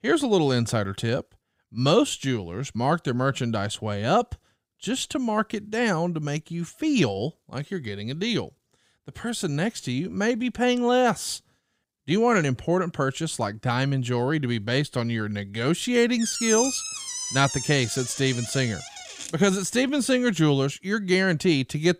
a little insider tip. Most jewelers mark their merchandise way up just to mark it down to make you feel like you're getting a deal. The person next to you may be paying less. Do you want an important purchase like diamond jewelry to be based on your negotiating skills? Not the case at Steven Singer. Because at Steven Singer Jewelers, you're guaranteed to get